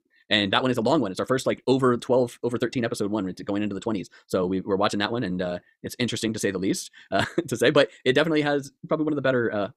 and that one is a long one it's our first like over 12 over 13 episode one going into the 20s so we were watching that one and uh it's interesting to say the least uh to say but it definitely has probably one of the better